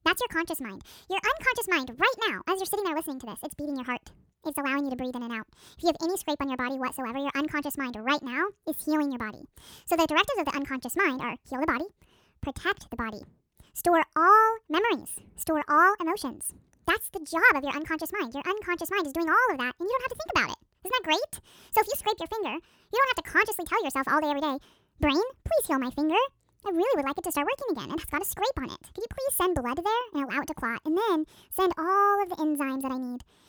That's your conscious mind. Your unconscious mind, right now, as you're sitting there listening to this, it's beating your heart. It's allowing you to breathe in and out. If you have any scrape on your body whatsoever, your unconscious mind, right now, is healing your body. So, the directives of the unconscious mind are heal the body, protect the body, store all memories, store all emotions. That's the job of your unconscious mind. Your unconscious mind is doing all of that and you don't have to think about it. Isn't that great? So if you scrape your finger, you don't have to consciously tell yourself all day every day, "Brain, please heal my finger. I really would like it to start working again and it has got a scrape on it. Could you please send blood there and allow it to clot and then send all of the enzymes that I need